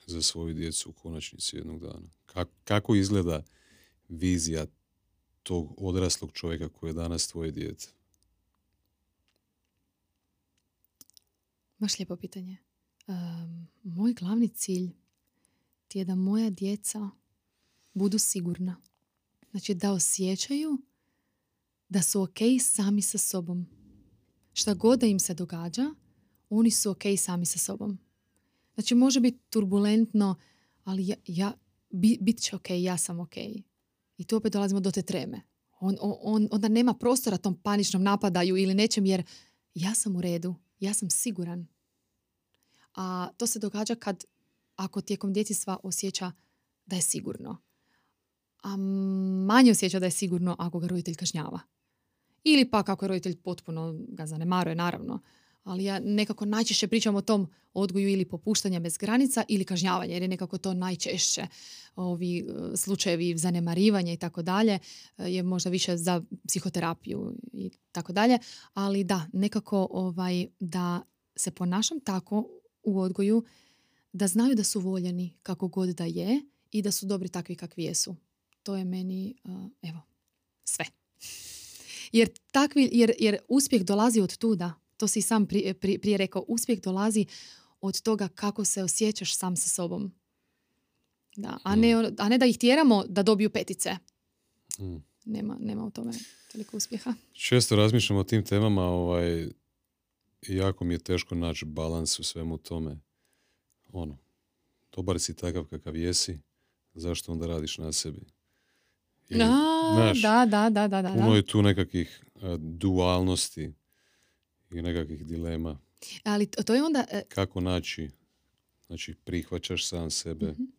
za svoju djecu u konačnici jednog dana. Ka- kako izgleda vizija tog odraslog čovjeka koji je danas tvoje djeca? Maš lijepo pitanje. Um, moj glavni cilj ti je da moja djeca budu sigurna. Znači da osjećaju da su okej okay sami sa sobom. Šta god da im se događa, oni su ok, sami sa sobom. Znači može biti turbulentno, ali ja, ja, bit će okej, okay, ja sam okej. Okay. I tu opet dolazimo do te treme. On, on, onda nema prostora tom paničnom napadaju ili nečem jer ja sam u redu, ja sam siguran. A to se događa kad ako tijekom djetinjstva osjeća da je sigurno. A manje osjeća da je sigurno ako ga roditelj kažnjava. Ili pa kako je roditelj potpuno ga zanemaruje, naravno ali ja nekako najčešće pričam o tom odgoju ili popuštanja bez granica ili kažnjavanja jer je nekako to najčešće ovi slučajevi zanemarivanja i tako dalje je možda više za psihoterapiju i tako dalje ali da nekako ovaj, da se ponašam tako u odgoju da znaju da su voljeni kako god da je i da su dobri takvi kakvi jesu to je meni evo sve jer takvi, jer, jer uspjeh dolazi od tuda to si i sam prije, prije rekao. Uspjeh dolazi od toga kako se osjećaš sam sa sobom. Da. A, ne, a ne da ih tjeramo da dobiju petice. Mm. Nema, nema u tome toliko uspjeha. Često razmišljam o tim temama. Ovaj, jako mi je teško naći balans u svemu tome. ono. Dobar to si takav kakav jesi. Zašto onda radiš na sebi? I, da, naš, da, da, da, da. Puno da. je tu nekakvih dualnosti. I nekakvih dilema ali to je onda e... kako naći znači prihvaćaš sam sebe